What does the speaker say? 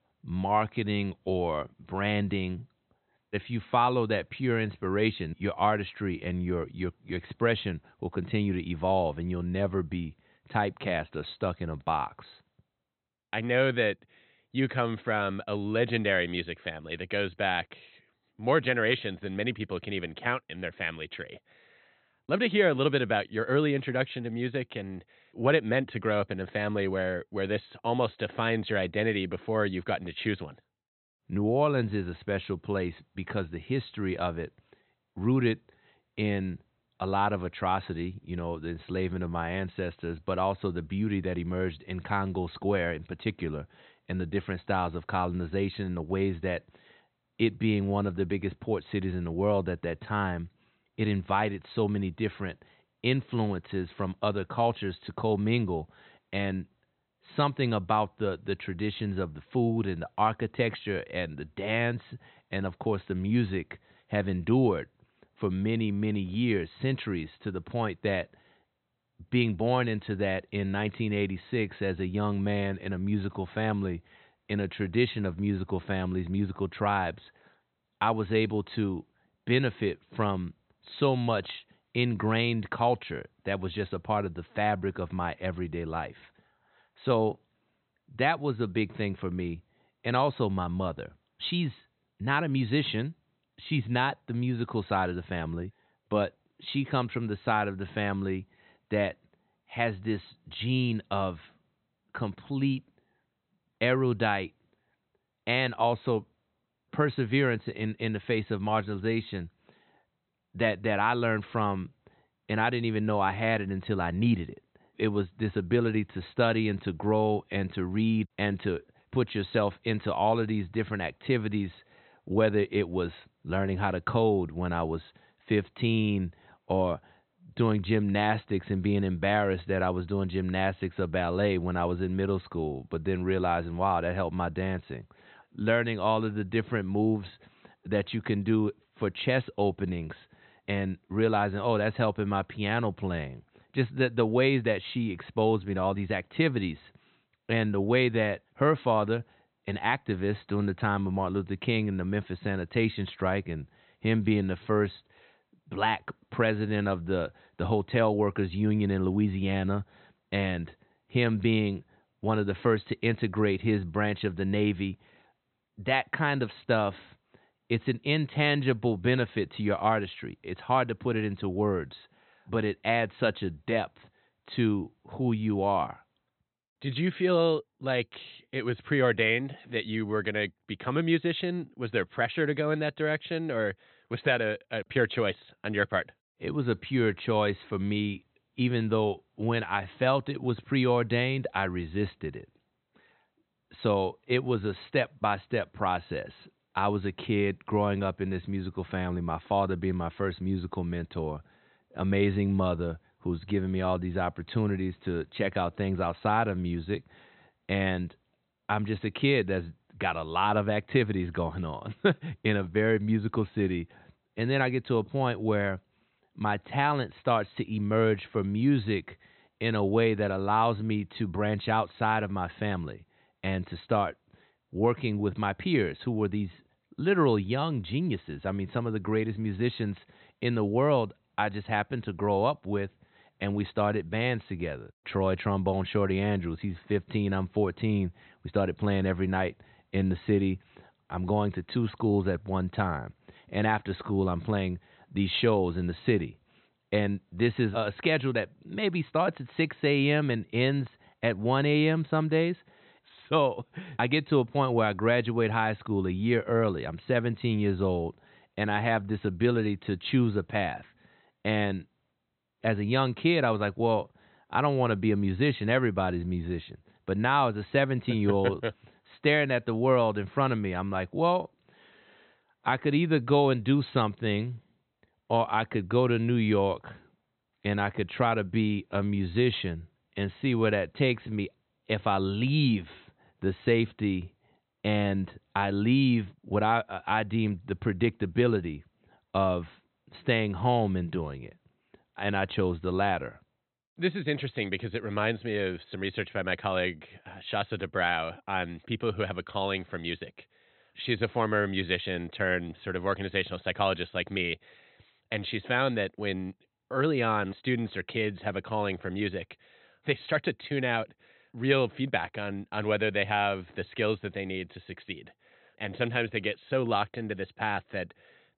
marketing or branding. If you follow that pure inspiration, your artistry and your your, your expression will continue to evolve, and you'll never be typecast or stuck in a box. I know that you come from a legendary music family that goes back more generations than many people can even count in their family tree love to hear a little bit about your early introduction to music and what it meant to grow up in a family where, where this almost defines your identity before you've gotten to choose one new orleans is a special place because the history of it rooted in a lot of atrocity you know the enslavement of my ancestors but also the beauty that emerged in congo square in particular and the different styles of colonization and the ways that it being one of the biggest port cities in the world at that time it invited so many different influences from other cultures to commingle and something about the, the traditions of the food and the architecture and the dance and of course the music have endured for many, many years, centuries, to the point that being born into that in 1986 as a young man in a musical family, in a tradition of musical families, musical tribes, I was able to benefit from so much ingrained culture that was just a part of the fabric of my everyday life. So that was a big thing for me. And also, my mother, she's not a musician. She's not the musical side of the family, but she comes from the side of the family that has this gene of complete erudite and also perseverance in, in the face of marginalization that that I learned from and I didn't even know I had it until I needed it. It was this ability to study and to grow and to read and to put yourself into all of these different activities whether it was learning how to code when i was 15 or doing gymnastics and being embarrassed that i was doing gymnastics or ballet when i was in middle school but then realizing wow that helped my dancing learning all of the different moves that you can do for chess openings and realizing oh that's helping my piano playing just the the ways that she exposed me to all these activities and the way that her father an activist during the time of Martin Luther King and the Memphis sanitation strike, and him being the first black president of the, the Hotel Workers Union in Louisiana, and him being one of the first to integrate his branch of the Navy. That kind of stuff, it's an intangible benefit to your artistry. It's hard to put it into words, but it adds such a depth to who you are. Did you feel like it was preordained that you were gonna become a musician? Was there pressure to go in that direction, or was that a, a pure choice on your part? It was a pure choice for me, even though when I felt it was preordained, I resisted it. So it was a step by step process. I was a kid growing up in this musical family, my father being my first musical mentor, amazing mother. Who's given me all these opportunities to check out things outside of music? And I'm just a kid that's got a lot of activities going on in a very musical city. And then I get to a point where my talent starts to emerge for music in a way that allows me to branch outside of my family and to start working with my peers, who were these literal young geniuses. I mean, some of the greatest musicians in the world, I just happened to grow up with and we started bands together troy trombone shorty andrews he's 15 i'm 14 we started playing every night in the city i'm going to two schools at one time and after school i'm playing these shows in the city and this is a schedule that maybe starts at 6 a.m and ends at 1 a.m some days so i get to a point where i graduate high school a year early i'm 17 years old and i have this ability to choose a path and as a young kid i was like well i don't want to be a musician everybody's musician but now as a 17 year old staring at the world in front of me i'm like well i could either go and do something or i could go to new york and i could try to be a musician and see where that takes me if i leave the safety and i leave what i, I, I deem the predictability of staying home and doing it and I chose the latter. This is interesting because it reminds me of some research by my colleague, Shasa uh, DeBrow, on people who have a calling for music. She's a former musician turned sort of organizational psychologist like me. And she's found that when early on students or kids have a calling for music, they start to tune out real feedback on, on whether they have the skills that they need to succeed. And sometimes they get so locked into this path that.